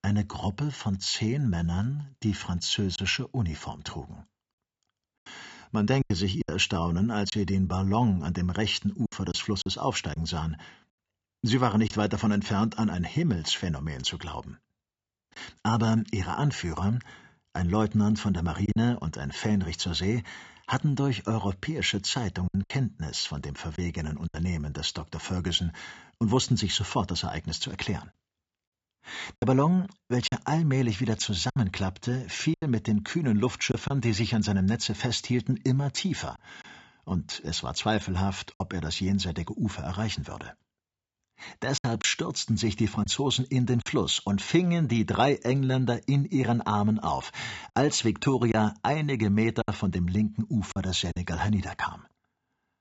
eine Gruppe von zehn Männern, die französische Uniform trugen. Man denke sich ihr Erstaunen, als sie den Ballon an dem rechten Ufer des Flusses aufsteigen sahen. Sie waren nicht weit davon entfernt, an ein Himmelsphänomen zu glauben aber ihre Anführer, ein Leutnant von der Marine und ein Fähnrich zur See, hatten durch europäische Zeitungen Kenntnis von dem verwegenen Unternehmen des Dr. Ferguson und wussten sich sofort das Ereignis zu erklären. Der Ballon, welcher allmählich wieder zusammenklappte, fiel mit den kühnen Luftschiffern, die sich an seinem Netze festhielten, immer tiefer, und es war zweifelhaft, ob er das jenseitige Ufer erreichen würde. Deshalb stürzten sich die Franzosen in den Fluss und fingen die drei Engländer in ihren Armen auf, als Victoria einige Meter von dem linken Ufer des Senegal herniederkam.